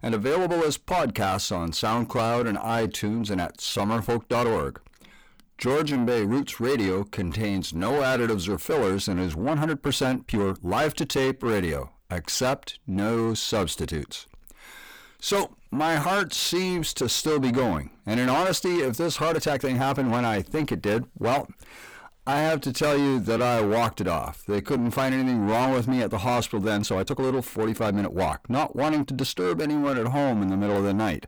and available as podcasts on SoundCloud and iTunes and at summerfolk.org. Georgian Bay Roots Radio contains no additives or fillers and is 100% pure live to tape radio, except no substitutes. So my heart seems to still be going and in honesty, if this heart attack thing happened when i think it did, well, i have to tell you that i walked it off. they couldn't find anything wrong with me at the hospital then, so i took a little 45 minute walk, not wanting to disturb anyone at home in the middle of the night.